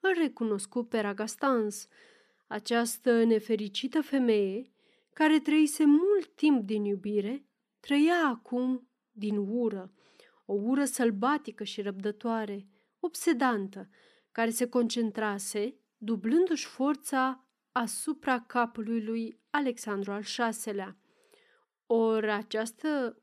îl recunoscu pe agastans. Această nefericită femeie, care trăise mult timp din iubire, trăia acum din ură. O ură sălbatică și răbdătoare, obsedantă, care se concentrase, dublându-și forța, asupra capului lui Alexandru al VI-lea. Ori această